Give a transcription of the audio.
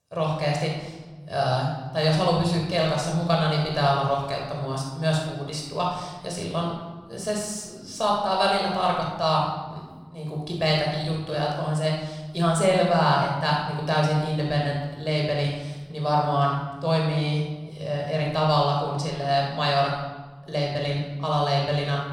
rohkeasti... Ää, tai jos haluaa pysyä kelkassa mukana, niin pitää olla rohkeutta myös uudistua. Ja silloin se saattaa välillä tarkoittaa niinku kipeitäkin juttuja, et onhan se ihan selvää, että niinku täysin independent labeli niin varmaan toimii eri tavalla kuin sille major labelin, alaleibelinä